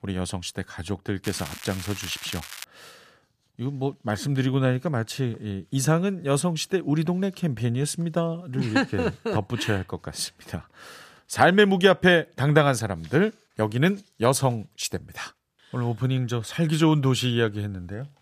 우리 여성시대 가족들께서 앞장서 주십시오. 이거 뭐 말씀드리고 나니까 마치 이상은 여성시대 우리 동네 캠페인이었습니다를 이렇게 덧붙여야 할것 같습니다. 삶의 무기 앞에 당당한 사람들 여기는 여성시대입니다. 오늘 오프닝 저 살기 좋은 도시 이야기했는데요.